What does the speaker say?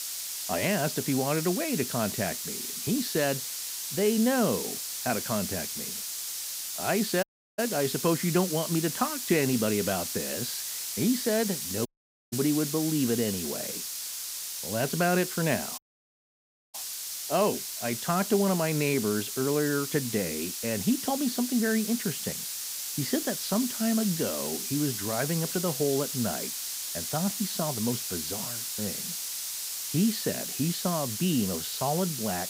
I asked if he wanted a way to contact me, and he said, They know how to contact me. I said, I suppose you don't want me to talk to anybody about this. And he said, Nobody would believe it anyway. Well, that's about it for now. Oh, I talked to one of my neighbors earlier today, and he told me something very interesting. He said that some time ago he was driving up to the hole at night. And thought he saw the most bizarre thing. He said he saw a beam of solid black